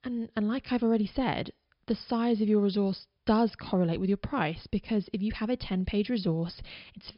and and like I've already said, the size of your resource does correlate with your price because if you have a ten page resource, it's